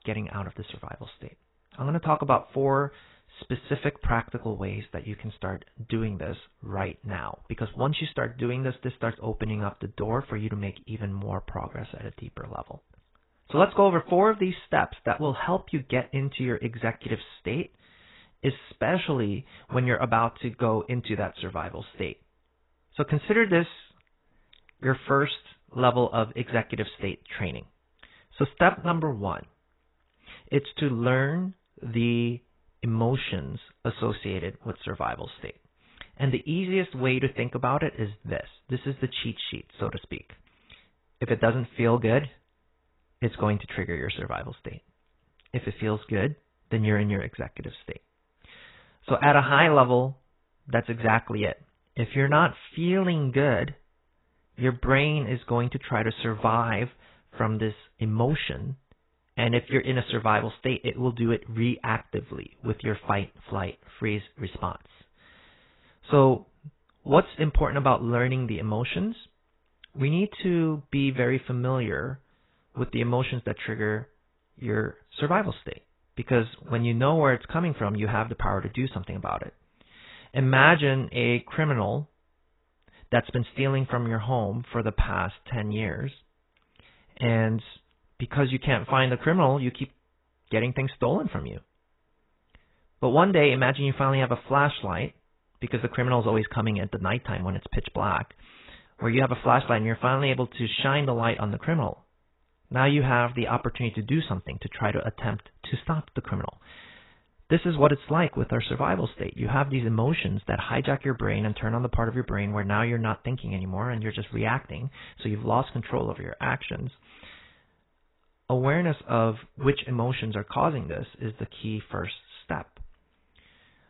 getting out of the survival state? I'm gonna talk about four specific practical ways that you can start doing this right now. Because once you start doing this, this starts opening up the door for you to make even more progress at a deeper level. So, let's go over four of these steps that will help you get into your executive state, especially when you're about to go into that survival state. So, consider this your first level of executive state training. So, step number one, it's to learn the emotions associated with survival state. And the easiest way to think about it is this this is the cheat sheet, so to speak. If it doesn't feel good, it's going to trigger your survival state. If it feels good, then you're in your executive state. So, at a high level, that's exactly it. If you're not feeling good, your brain is going to try to survive. From this emotion. And if you're in a survival state, it will do it reactively with your fight, flight, freeze response. So, what's important about learning the emotions? We need to be very familiar with the emotions that trigger your survival state. Because when you know where it's coming from, you have the power to do something about it. Imagine a criminal that's been stealing from your home for the past 10 years. And because you can't find the criminal, you keep getting things stolen from you. But one day, imagine you finally have a flashlight, because the criminal is always coming at the nighttime when it's pitch black, where you have a flashlight, and you're finally able to shine the light on the criminal. Now you have the opportunity to do something to try to attempt to stop the criminal this is what it's like with our survival state you have these emotions that hijack your brain and turn on the part of your brain where now you're not thinking anymore and you're just reacting so you've lost control over your actions awareness of which emotions are causing this is the key first step